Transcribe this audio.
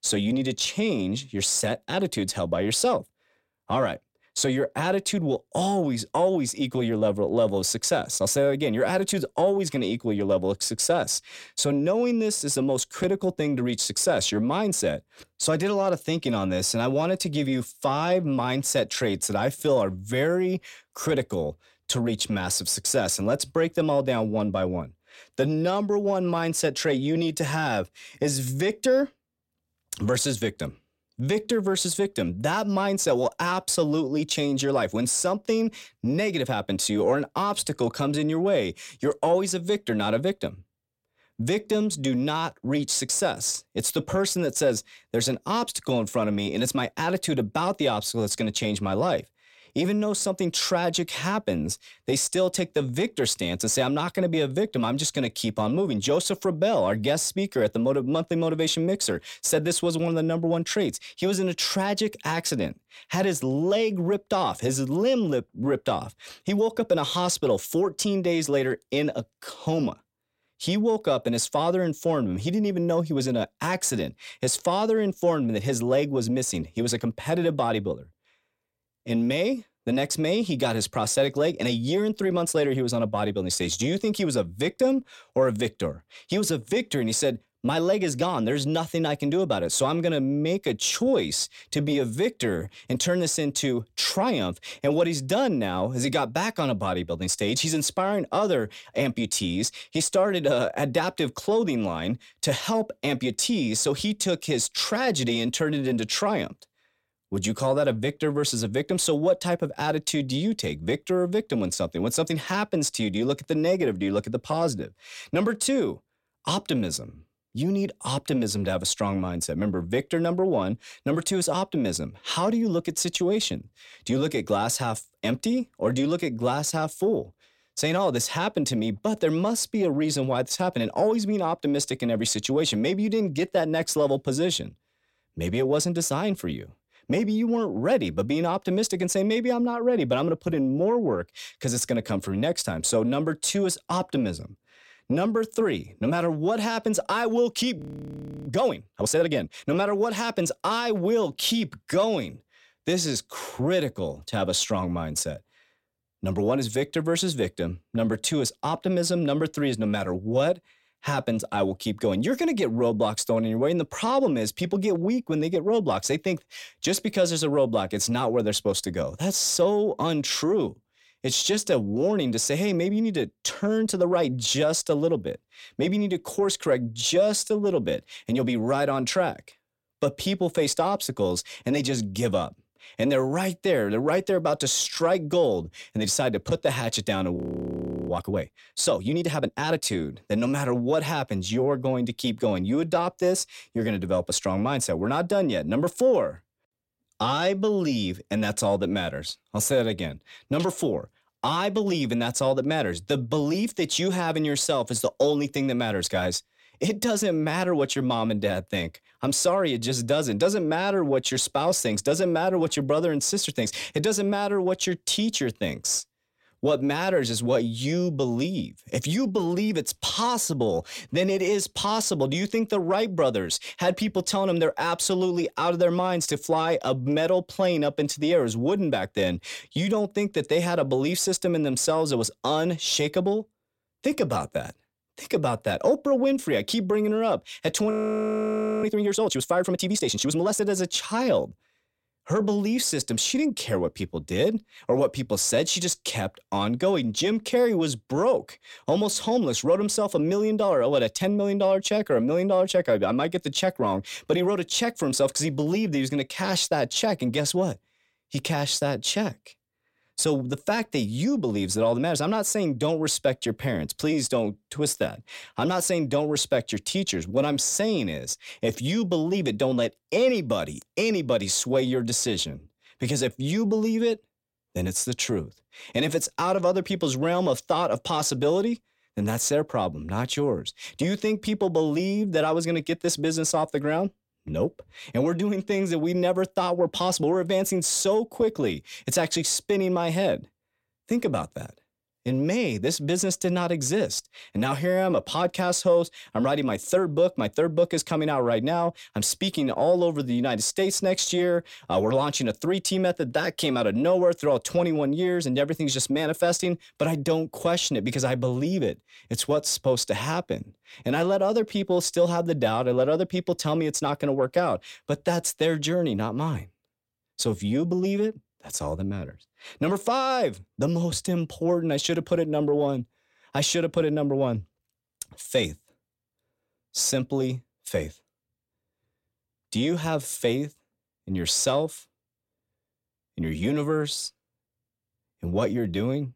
So you need to change your set attitudes held by yourself. All right. So, your attitude will always, always equal your level, level of success. I'll say that again your attitude is always going to equal your level of success. So, knowing this is the most critical thing to reach success, your mindset. So, I did a lot of thinking on this and I wanted to give you five mindset traits that I feel are very critical to reach massive success. And let's break them all down one by one. The number one mindset trait you need to have is victor versus victim. Victor versus victim, that mindset will absolutely change your life. When something negative happens to you or an obstacle comes in your way, you're always a victor, not a victim. Victims do not reach success. It's the person that says, there's an obstacle in front of me and it's my attitude about the obstacle that's going to change my life. Even though something tragic happens, they still take the victor stance and say, I'm not going to be a victim. I'm just going to keep on moving. Joseph Rebell, our guest speaker at the Motiv- Monthly Motivation Mixer, said this was one of the number one traits. He was in a tragic accident, had his leg ripped off, his limb lip ripped off. He woke up in a hospital 14 days later in a coma. He woke up and his father informed him. He didn't even know he was in an accident. His father informed him that his leg was missing. He was a competitive bodybuilder. In May, the next May, he got his prosthetic leg, and a year and three months later, he was on a bodybuilding stage. Do you think he was a victim or a victor? He was a victor, and he said, My leg is gone. There's nothing I can do about it. So I'm going to make a choice to be a victor and turn this into triumph. And what he's done now is he got back on a bodybuilding stage. He's inspiring other amputees. He started an adaptive clothing line to help amputees. So he took his tragedy and turned it into triumph. Would you call that a victor versus a victim? So what type of attitude do you take? Victor or victim when something, when something happens to you, do you look at the negative? Do you look at the positive? Number two, optimism. You need optimism to have a strong mindset. Remember, victor number one. Number two is optimism. How do you look at situation? Do you look at glass half empty or do you look at glass half full? Saying, oh, this happened to me, but there must be a reason why this happened and always being optimistic in every situation. Maybe you didn't get that next level position. Maybe it wasn't designed for you. Maybe you weren't ready, but being optimistic and saying maybe I'm not ready, but I'm going to put in more work cuz it's going to come for me next time. So number 2 is optimism. Number 3, no matter what happens, I will keep going. I will say that again. No matter what happens, I will keep going. This is critical to have a strong mindset. Number 1 is victor versus victim. Number 2 is optimism. Number 3 is no matter what happens, I will keep going. You're going to get roadblocks thrown in your way. And the problem is people get weak when they get roadblocks. They think just because there's a roadblock, it's not where they're supposed to go. That's so untrue. It's just a warning to say, hey, maybe you need to turn to the right just a little bit. Maybe you need to course correct just a little bit and you'll be right on track. But people faced obstacles and they just give up and they're right there they're right there about to strike gold and they decide to put the hatchet down and walk away so you need to have an attitude that no matter what happens you're going to keep going you adopt this you're going to develop a strong mindset we're not done yet number 4 i believe and that's all that matters i'll say it again number 4 i believe and that's all that matters the belief that you have in yourself is the only thing that matters guys it doesn't matter what your mom and dad think. I'm sorry, it just doesn't. It doesn't matter what your spouse thinks. It doesn't matter what your brother and sister thinks. It doesn't matter what your teacher thinks. What matters is what you believe. If you believe it's possible, then it is possible. Do you think the Wright brothers had people telling them they're absolutely out of their minds to fly a metal plane up into the air? It was wooden back then. You don't think that they had a belief system in themselves that was unshakable? Think about that. Think about that. Oprah Winfrey, I keep bringing her up. At 23 years old, she was fired from a TV station. She was molested as a child. Her belief system, she didn't care what people did or what people said. She just kept on going. Jim Carrey was broke, almost homeless, wrote himself a million dollar, what, a $10 million check or a million dollar check? I might get the check wrong, but he wrote a check for himself because he believed that he was going to cash that check. And guess what? He cashed that check so the fact that you believe that all that matters i'm not saying don't respect your parents please don't twist that i'm not saying don't respect your teachers what i'm saying is if you believe it don't let anybody anybody sway your decision because if you believe it then it's the truth and if it's out of other people's realm of thought of possibility then that's their problem not yours do you think people believed that i was going to get this business off the ground Nope. And we're doing things that we never thought were possible. We're advancing so quickly, it's actually spinning my head. Think about that in may this business did not exist and now here i am a podcast host i'm writing my third book my third book is coming out right now i'm speaking all over the united states next year uh, we're launching a 3t method that came out of nowhere throughout 21 years and everything's just manifesting but i don't question it because i believe it it's what's supposed to happen and i let other people still have the doubt i let other people tell me it's not going to work out but that's their journey not mine so if you believe it that's all that matters Number five, the most important, I should have put it number one. I should have put it number one faith. Simply faith. Do you have faith in yourself, in your universe, in what you're doing?